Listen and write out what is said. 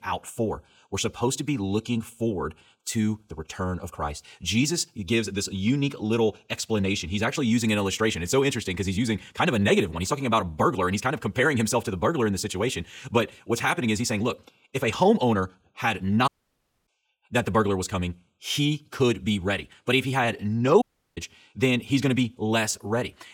out for? We're supposed to be looking forward. To the return of Christ. Jesus gives this unique little explanation. He's actually using an illustration. It's so interesting because he's using kind of a negative one. He's talking about a burglar and he's kind of comparing himself to the burglar in this situation. But what's happening is he's saying, look, if a homeowner had knowledge that the burglar was coming, he could be ready. But if he had no knowledge, then he's going to be less ready.